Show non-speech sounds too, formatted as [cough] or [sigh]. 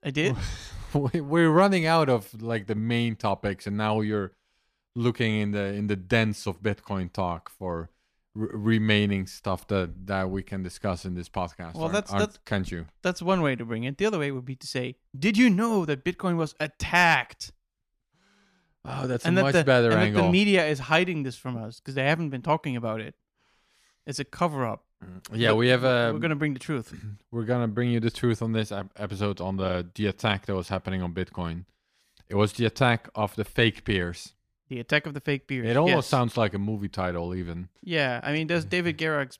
I did We're running out of like the main topics and now you're looking in the in the dense of Bitcoin talk for re- remaining stuff that, that we can discuss in this podcast. Well or, that's, or, that's can't you That's one way to bring it. The other way would be to say did you know that Bitcoin was attacked? Oh, That's and a that much the, better and angle. That the media is hiding this from us because they haven't been talking about it. It's a cover up. Yeah, but we have a. We're going to bring the truth. We're going to bring you the truth on this episode on the, the attack that was happening on Bitcoin. It was the attack of the fake peers. The attack of the fake peers. It almost yes. sounds like a movie title, even. Yeah, I mean, there's [laughs] David Garrick's